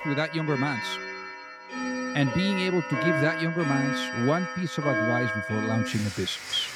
with that younger manch and being able to give that younger man's one piece of advice before launching a business.